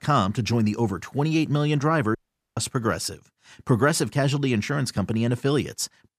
to join the over 28 million drivers trust Progressive. Progressive Casualty Insurance Company and Affiliates.